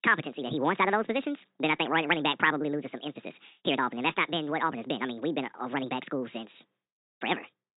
competency that he wants out of those positions then i think running, running back probably loses some emphasis here at auburn and that's not been what auburn has been i mean we've been a, a running back school since forever